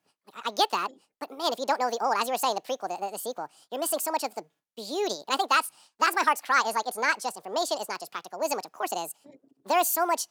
like I, I get that but man if you don't know the old as you were saying the prequel the, the the sequel you're missing so much of the beauty and I think that's that's my heart's cry is like it's not just information it's not just practical wisdom which of course it is there is so much